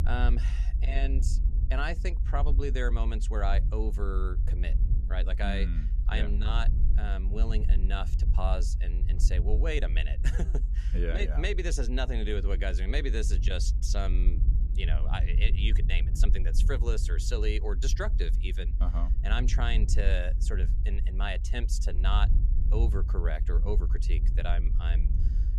mm-hmm. and and i think probably there are moments where i overcommit right like i mm-hmm. i yeah. am not um, willing enough to pause and, and say, well, wait a minute. yeah, maybe, yeah. maybe this has nothing to do with what guys are. Doing. Maybe this is just some, you know, I, it, you could name it something that's frivolous or silly or destructive, even. Uh-huh. And I'm trying to sort of in, in my attempts to not overcorrect or overcritique that I'm I'm